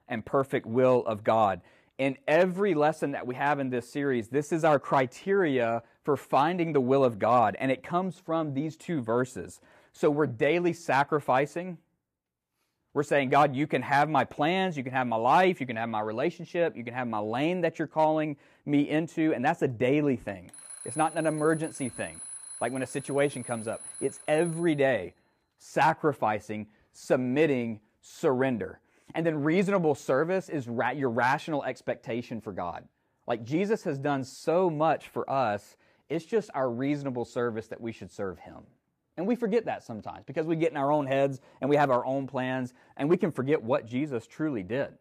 and perfect will of God. In every lesson that we have in this series, this is our criteria for finding the will of God, and it comes from these two verses. So we're daily sacrificing. We're saying, God, you can have my plans, you can have my life, you can have my relationship, you can have my lane that you're calling me into. And that's a daily thing. It's not an emergency thing, like when a situation comes up. It's every day, sacrificing, submitting, surrender. And then reasonable service is ra- your rational expectation for God. Like Jesus has done so much for us, it's just our reasonable service that we should serve him. And we forget that sometimes because we get in our own heads and we have our own plans and we can forget what Jesus truly did.